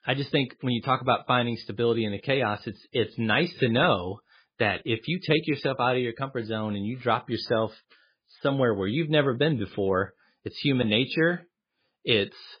I just think when you talk about finding stability in the chaos, it's it's nice to know that if you take yourself out of your comfort zone and you drop yourself Somewhere where you've never been before, it's human nature, it's